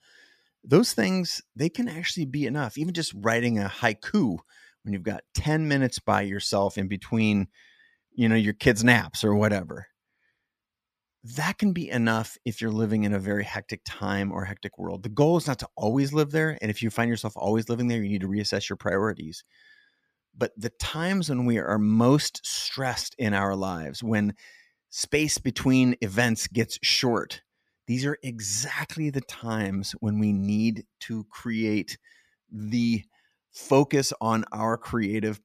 those things they can actually be enough even just writing a haiku when you've got 10 minutes by yourself in between you know your kids naps or whatever that can be enough if you're living in a very hectic time or hectic world the goal is not to always live there and if you find yourself always living there you need to reassess your priorities but the times when we are most stressed in our lives, when space between events gets short, these are exactly the times when we need to create the focus on our creative